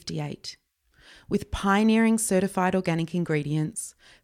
With pioneering certified organic ingredients,